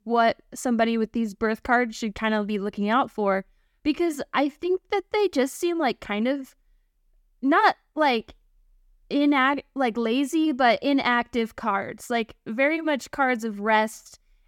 what somebody with these birth cards should kind of be looking out for, because I think that they just seem like kind of not like. Inact like lazy but inactive cards. Like very much cards of rest.